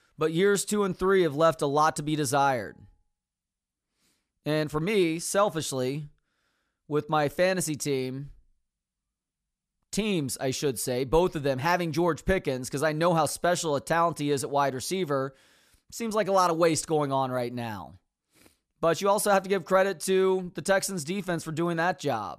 but years two and three have left a lot to be desired. And for me, selfishly, with my fantasy team, teams, I should say, both of them having George Pickens, because I know how special a talent he is at wide receiver, seems like a lot of waste going on right now. But you also have to give credit to the Texans' defense for doing that